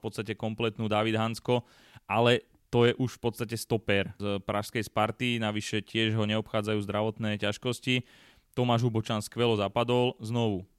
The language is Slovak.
podstate kompletnú David Hansko, ale to je už v podstate stoper z pražskej Sparty, navyše tiež ho neobchádzajú zdravotné ťažkosti. Tomáš Hubočan skvelo zapadol, znovu,